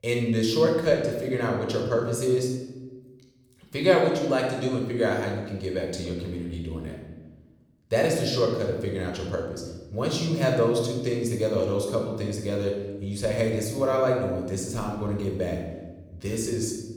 And the shortcut to figuring out what your purpose is, figure out what you like to do and figure out how you can give back to your community doing that. That is the shortcut of figuring out your purpose. Once you have those two things together or those couple of things together and you say, hey, this is what I like doing, this is how I'm gonna give back, this is